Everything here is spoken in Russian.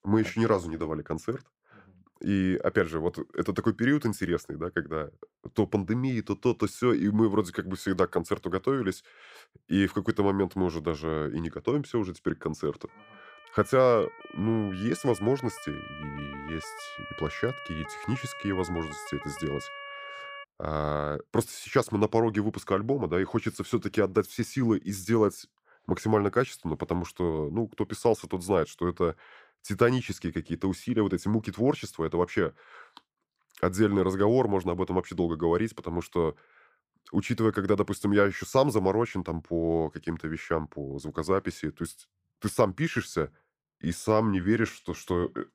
еще ни разу не давали концерт. И опять же, вот это такой период интересный, да, когда то пандемии, то то то все, и мы вроде как бы всегда к концерту готовились, и в какой-то момент мы уже даже и не готовимся уже теперь к концерту, хотя, ну, есть возможности и есть и площадки, и технические возможности это сделать. Просто сейчас мы на пороге выпуска альбома, да, и хочется все-таки отдать все силы и сделать максимально качественно, потому что, ну, кто писался, тот знает, что это. Титанические какие-то усилия, вот эти муки творчества, это вообще отдельный разговор, можно об этом вообще долго говорить, потому что учитывая, когда, допустим, я еще сам заморочен там по каким-то вещам, по звукозаписи, то есть ты сам пишешься и сам не веришь, что, что